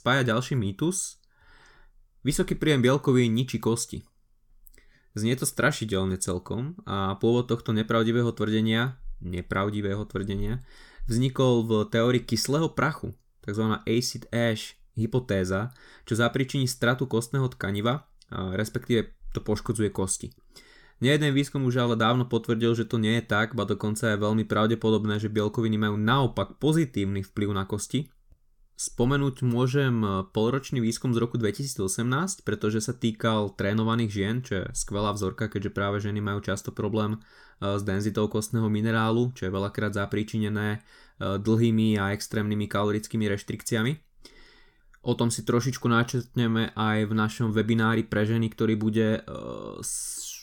ďalší mýtus. Vysoký príjem bielkovín ničí kosti. Znie to strašidelne celkom a pôvod tohto nepravdivého tvrdenia, nepravdivého tvrdenia vznikol v teórii kyslého prachu, tzv. acid ash hypotéza, čo zapričiní stratu kostného tkaniva, respektíve to poškodzuje kosti. Nejeden výskum už ale dávno potvrdil, že to nie je tak, ba dokonca je veľmi pravdepodobné, že bielkoviny majú naopak pozitívny vplyv na kosti. Spomenúť môžem polročný výskum z roku 2018, pretože sa týkal trénovaných žien, čo je skvelá vzorka, keďže práve ženy majú často problém s denzitou kostného minerálu, čo je veľakrát zapríčinené dlhými a extrémnymi kalorickými reštrikciami. O tom si trošičku načetneme aj v našom webinári pre ženy, ktorý bude